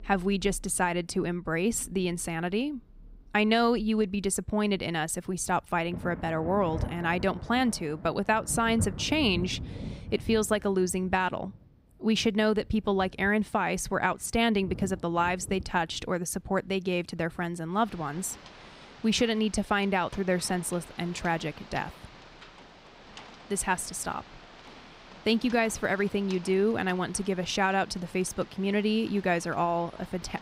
Have we just decided to embrace the insanity? I know you would be disappointed in us if we stopped fighting for a better world, and I don't plan to, but without signs of change, it feels like a losing battle. We should know that people like Aaron Feist were outstanding because of the lives they touched or the support they gave to their friends and loved ones. We shouldn't need to find out through their senseless and tragic death. This has to stop. Thank you guys for everything you do. And I want to give a shout out to the Facebook community. You guys are all a,